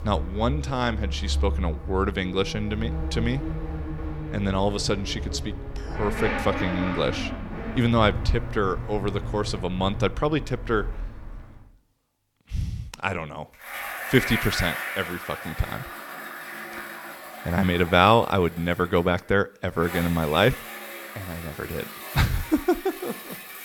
Not one time had she spoken a word of English into me to me. And then all of a sudden she could speak perfect fucking English. Even though I've tipped her over the course of a month, I'd probably tipped her, I don't know. 50% every fucking time. And I made a vow I would never go back there ever again in my life. And I never did.